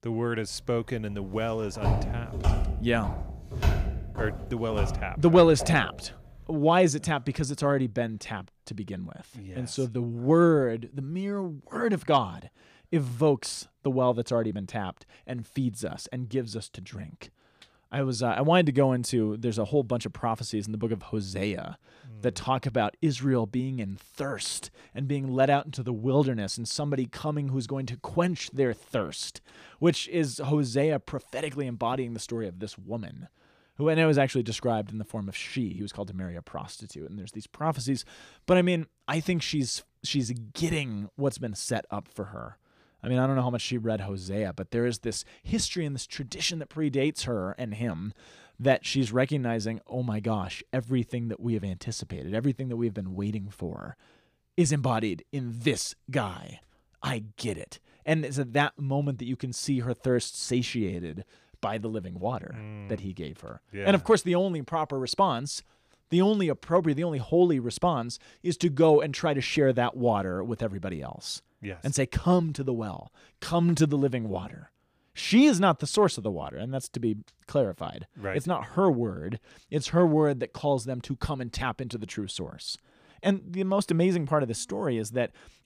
The word is spoken and the well is untapped. Yeah. Or the well is tapped. The I mean. well is tapped why is it tapped because it's already been tapped to begin with. Yes. And so the word, the mere word of God evokes the well that's already been tapped and feeds us and gives us to drink. I was uh, I wanted to go into there's a whole bunch of prophecies in the book of Hosea mm. that talk about Israel being in thirst and being led out into the wilderness and somebody coming who's going to quench their thirst, which is Hosea prophetically embodying the story of this woman. And it was actually described in the form of she. He was called to marry a prostitute. And there's these prophecies. But I mean, I think she's she's getting what's been set up for her. I mean, I don't know how much she read Hosea, but there is this history and this tradition that predates her and him that she's recognizing, oh my gosh, everything that we have anticipated, everything that we've been waiting for is embodied in this guy. I get it. And it's at that moment that you can see her thirst satiated. By the living water that he gave her. Yeah. And of course, the only proper response, the only appropriate, the only holy response is to go and try to share that water with everybody else yes. and say, Come to the well, come to the living water. She is not the source of the water. And that's to be clarified right. it's not her word, it's her word that calls them to come and tap into the true source. And the most amazing part of the story is that